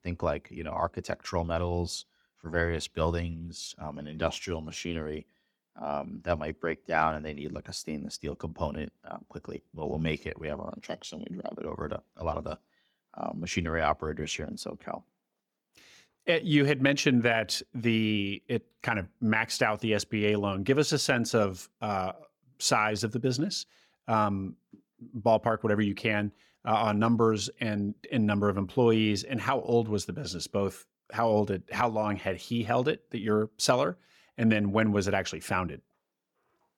think like you know architectural metals for various buildings um, and industrial machinery um, that might break down, and they need like a stainless steel component uh, quickly. Well, we'll make it. We have our own trucks, and we drive it over to a lot of the uh, machinery operators here in SoCal. It, you had mentioned that the it kind of maxed out the SBA loan. Give us a sense of uh, size of the business, um, ballpark, whatever you can uh, on numbers and in number of employees. And how old was the business? Both how old it how long had he held it that your seller and then when was it actually founded